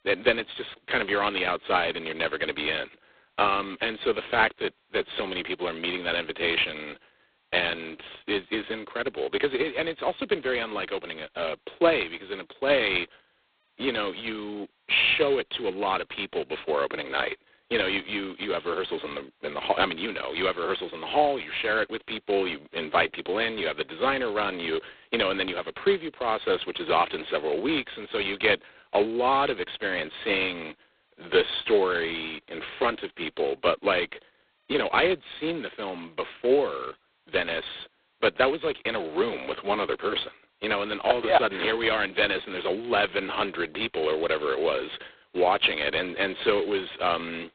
then it's just kind of you're on the outside and you're never going to be in. Um, and so the fact that that so many people are meeting that invitation, and is is incredible because it, and it's also been very unlike opening a, a play because in a play, you know, you show it to a lot of people before opening night. You know, you you you have rehearsals in the in the hall. I mean, you know, you have rehearsals in the hall. You share it with people. You invite people in. You have the designer run. You you know, and then you have a preview process, which is often several weeks. And so you get a lot of experience seeing the story in front of people. But like, you know, I had seen the film before Venice, but that was like in a room with one other person. You know, and then all of the a yeah. sudden here we are in Venice, and there's eleven hundred people or whatever it was watching it. And and so it was. Um,